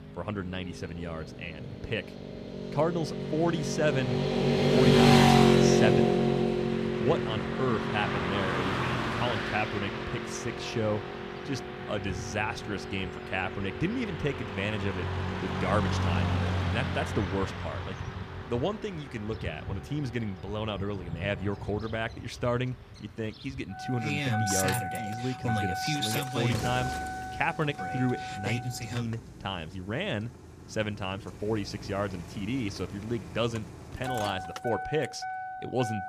for 197 yards and a pick. Cardinals 47, 49ers 7. What on earth happened there? It was a Colin Kaepernick pick six show. Just a disastrous game for Kaepernick. Didn't even take advantage of it with garbage time either. I mean, that that's the worst part. Like the one thing you can look at when a team is getting blown out early and they have your quarterback that you're starting, you think he's getting 250 yards easily cuz he's going to sling it 40 times. Kaepernick threw it 19 times. He ran seven times for 46 yards in a TD. So, if your league doesn't penalize the four picks, it wasn't